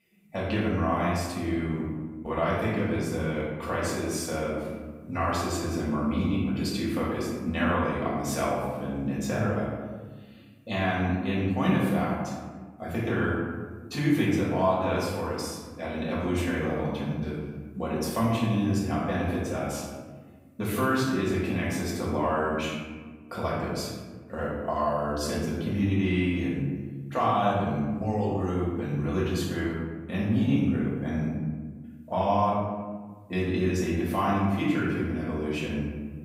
have given rise to what i think of as a crisis of narcissism or meaning we're just too focused narrowly on the self and etc and in point of fact i think there are two things that awe does for us at an evolutionary level in terms of what its function is and how it benefits us the first is it connects us to large collectives or our sense of community and tribe and moral group and religious group and meaning group and all it is a defining feature of human evolution